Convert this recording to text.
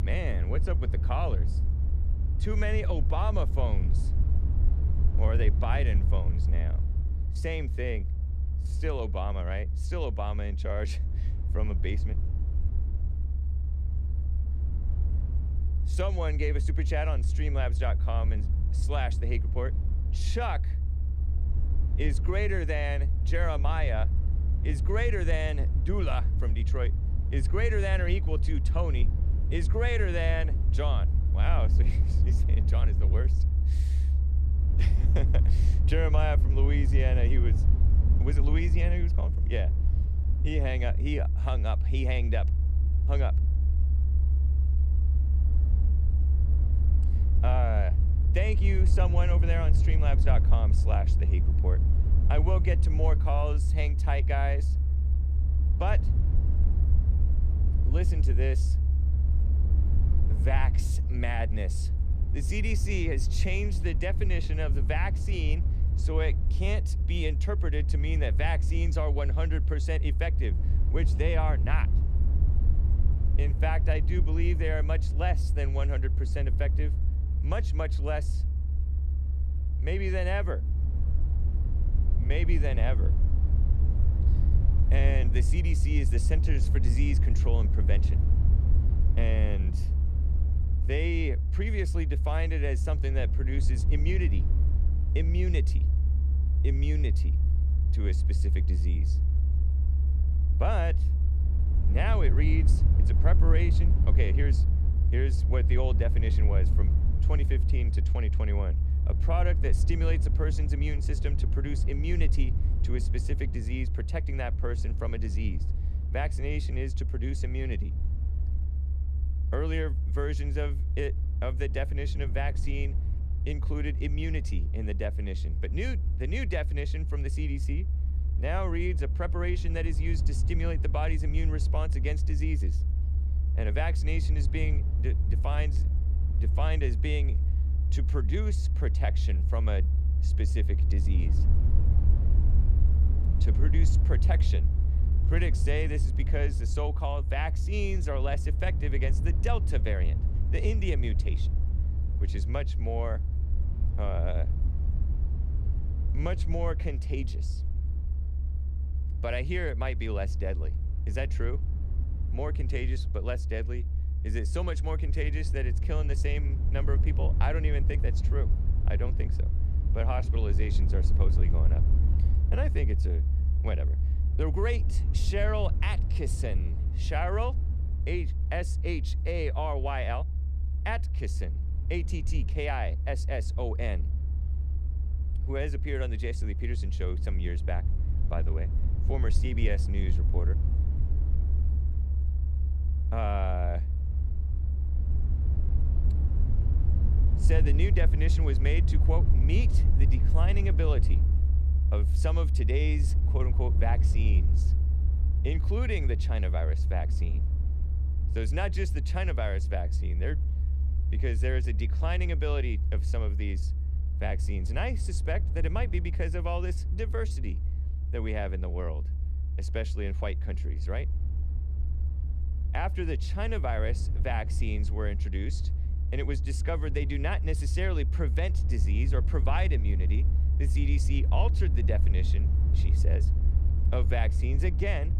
Man, what's up with the callers? Too many Obama phones. Or are they Biden phones now? Same thing. Still Obama, right? Still Obama in charge from a basement. Someone gave a super chat on streamlabs.com and slash the hate Report. Chuck is greater than Jeremiah, is greater than Dula from Detroit, is greater than or equal to Tony, is greater than John. Wow, so she's saying John is the worst. Jeremiah from Louisiana. He was was it Louisiana he was calling from? Yeah. He hang up, he hung up, he hanged up, hung up. Uh, thank you, someone over there on Streamlabs.com slash the Hake Report. I will get to more calls. Hang tight, guys. But listen to this vax madness. The CDC has changed the definition of the vaccine so it can't be interpreted to mean that vaccines are 100% effective, which they are not. In fact, I do believe they are much less than 100% effective. Much, much less. Maybe than ever. Maybe than ever. And the CDC is the Centers for Disease Control and Prevention. And. They previously defined it as something that produces immunity immunity immunity to a specific disease. But now it reads it's a preparation. Okay, here's here's what the old definition was from 2015 to 2021. A product that stimulates a person's immune system to produce immunity to a specific disease protecting that person from a disease. Vaccination is to produce immunity. Earlier versions of, it, of the definition of vaccine included immunity in the definition. But new, the new definition from the CDC now reads a preparation that is used to stimulate the body's immune response against diseases, And a vaccination is being de- defines, defined as being to produce protection from a specific disease, to produce protection. Critics say this is because the so-called vaccines are less effective against the Delta variant, the India mutation, which is much more uh, much more contagious. But I hear it might be less deadly. Is that true? More contagious but less deadly? Is it so much more contagious that it's killing the same number of people? I don't even think that's true. I don't think so. But hospitalizations are supposedly going up. And I think it's a whatever. The great Cheryl Atkinson, Cheryl, A S H A R Y L, Atkinson, A T T K I S S O N, who has appeared on the Jason Lee Peterson show some years back, by the way, former CBS News reporter, uh, said the new definition was made to quote, meet the declining ability. Of some of today's quote unquote vaccines, including the China virus vaccine. So it's not just the China virus vaccine. there because there is a declining ability of some of these vaccines. And I suspect that it might be because of all this diversity that we have in the world, especially in white countries, right? After the China virus vaccines were introduced, and it was discovered they do not necessarily prevent disease or provide immunity. The CDC altered the definition, she says, of vaccines again